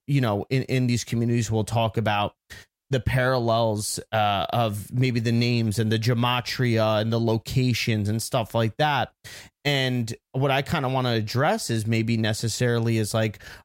you know, in, in these communities will talk about the parallels uh, of maybe the names and the gematria and the locations and stuff like that. And what I kind of want to address is maybe necessarily is like,